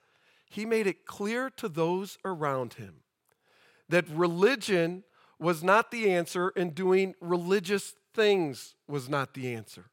he made it clear to those around him that religion was not the answer and doing religious things was not the answer.